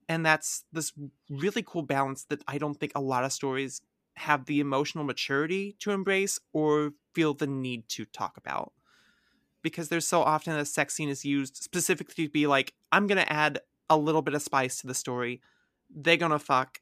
And that's this really cool balance that I don't think a lot of stories have the emotional maturity to embrace or feel the need to talk about. Because there's so often a sex scene is used specifically to be like, I'm going to add a little bit of spice to the story. They're going to fuck